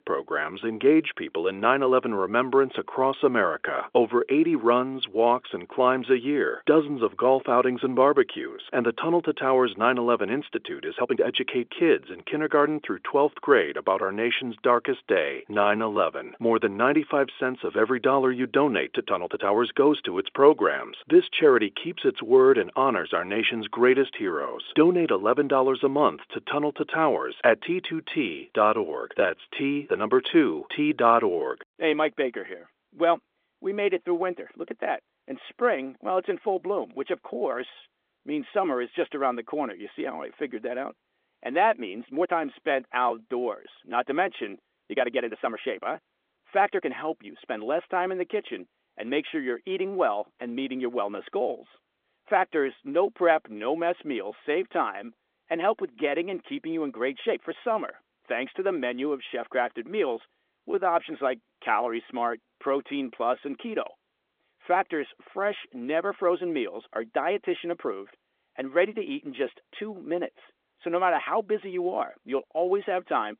programs engage people in 9/11. 9 11 Remembrance Across America. Over 80 runs, walks, and climbs a year. Dozens of golf outings and barbecues. And the Tunnel to Towers 9 11 Institute is helping to educate kids in kindergarten through 12th grade about our nation's darkest day, 9 11. More than 95 cents of every dollar you donate to Tunnel to Towers goes to its programs. This charity keeps its word and honors our nation's greatest heroes. Donate $11 a month to Tunnel to Towers at t2t.org. That's T, the number two, T.org. Hey, Mike Baker here. Well, we made it through winter. Look at that. And spring, well, it's in full bloom, which of course means summer is just around the corner. You see how I figured that out? And that means more time spent outdoors. Not to mention, you got to get into summer shape, huh? Factor can help you spend less time in the kitchen and make sure you're eating well and meeting your wellness goals. Factor's no prep, no mess meals save time and help with getting and keeping you in great shape for summer. Thanks to the menu of chef crafted meals. With options like Calorie Smart, Protein Plus, and Keto. Factor's fresh, never frozen meals are dietitian approved and ready to eat in just two minutes. So, no matter how busy you are, you'll always have time